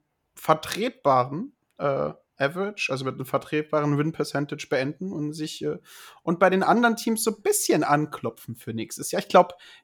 vertretbaren äh, Average, also mit einem vertretbaren Win-Percentage beenden und sich äh, und bei den anderen Teams so ein bisschen anklopfen für nichts. Ja, ich glaube